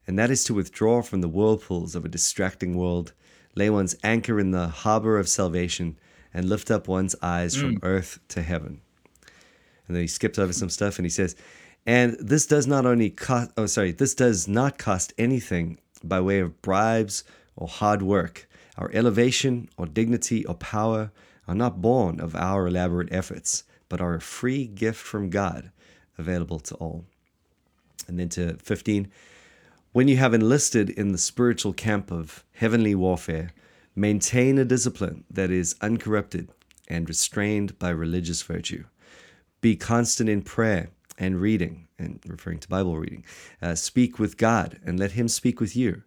and that is to withdraw from the whirlpools of a distracting world lay one's anchor in the harbor of salvation and lift up one's eyes mm. from earth to heaven And then he skips over some stuff and he says, And this does not only cost, oh, sorry, this does not cost anything by way of bribes or hard work. Our elevation or dignity or power are not born of our elaborate efforts, but are a free gift from God available to all. And then to 15, when you have enlisted in the spiritual camp of heavenly warfare, maintain a discipline that is uncorrupted and restrained by religious virtue. Be constant in prayer and reading, and referring to Bible reading. Uh, speak with God, and let Him speak with you.